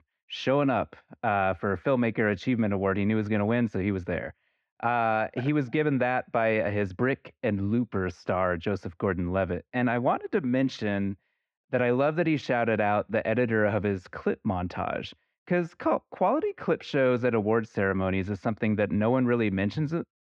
showing up uh, for a filmmaker achievement award he knew he was gonna win, so he was there. Uh, he was given that by his brick and looper star, Joseph Gordon Levitt. And I wanted to mention that I love that he shouted out the editor of his clip montage, because quality clip shows at award ceremonies is something that no one really mentions